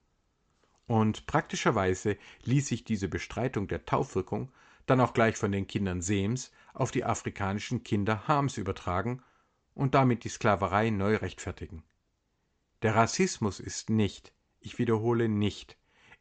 Und praktischerweise ließ sich diese Bestreitung der Taufwirkung dann auch gleich von den Kindern Seems auf die afrikanischen Kinder Harms übertragen und damit die Sklaverei neu rechtfertigen. Der Rassismus ist nicht, ich wiederhole nicht,